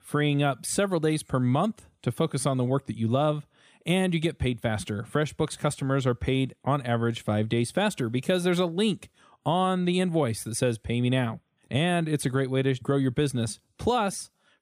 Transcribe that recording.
freeing up several days per month to focus on the work that you love. And you get paid faster. FreshBooks customers are paid on average five days faster because there's a link on the invoice that says pay me now. And it's a great way to grow your business. Plus,